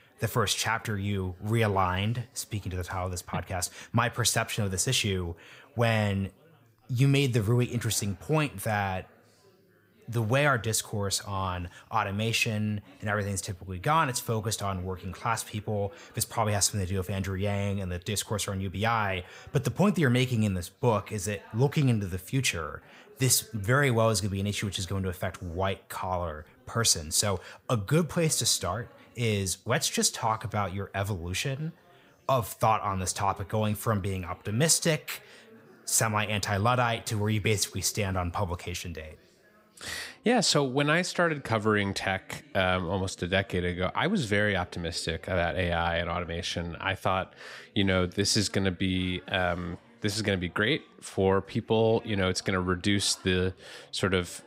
the first chapter, you realigned, speaking to the title of this podcast, my perception of this issue when you made the really interesting point that the way our discourse on automation and everything's typically gone it's focused on working class people this probably has something to do with andrew yang and the discourse around ubi but the point that you're making in this book is that looking into the future this very well is going to be an issue which is going to affect white collar persons. so a good place to start is let's just talk about your evolution of thought on this topic going from being optimistic semi anti-luddite to where you basically stand on publication date yeah so when i started covering tech um, almost a decade ago i was very optimistic about ai and automation i thought you know this is going to be um, this is going to be great for people you know it's going to reduce the sort of